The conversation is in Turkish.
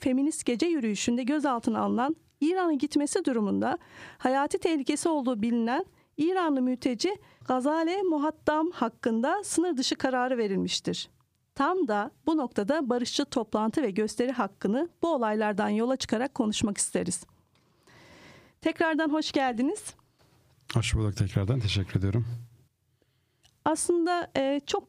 feminist gece yürüyüşünde gözaltına alınan İran'ı gitmesi durumunda hayati tehlikesi olduğu bilinen İranlı mülteci Gazale Muhattam hakkında sınır dışı kararı verilmiştir. Tam da bu noktada barışçı toplantı ve gösteri hakkını bu olaylardan yola çıkarak konuşmak isteriz. Tekrardan hoş geldiniz. Hoş bulduk tekrardan teşekkür ediyorum. Aslında e, çok